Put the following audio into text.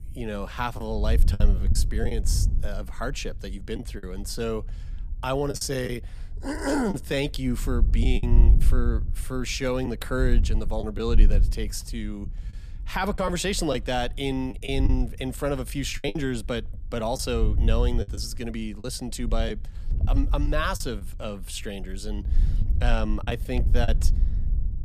you know half of a lifetime of experience of hardship that you've been through and so i want to say thank you for being for for showing the courage and the vulnerability that it takes to have a conversation like that in in in front of a few strangers but but also knowing that this is going to be listened to by a, a massive of strangers and um, I think that